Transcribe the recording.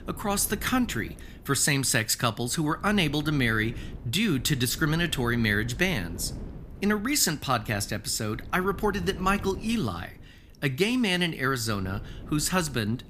across the country for same sex couples who were unable to marry due to discriminatory marriage bans. In a recent podcast episode, I reported that Michael Eli, a gay man in Arizona whose husband,